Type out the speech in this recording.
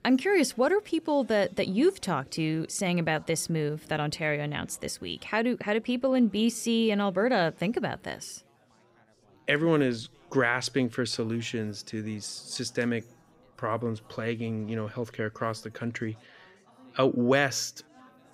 I'm curious: what are people that that you've talked to saying about this move that Ontario announced this week? How do how do people in BC and Alberta think about this? Everyone is grasping for solutions to these systemic problems plaguing you know healthcare across the country. Out west,